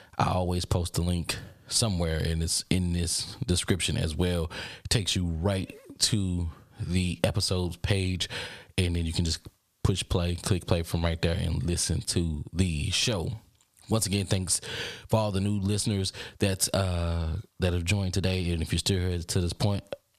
I always post the link somewhere, and it's in this description as well. It takes you right to the episodes page, and then you can just push play, click play from right there, and listen to the show once again thanks for all the new listeners that uh, that have joined today and if you're still here to this point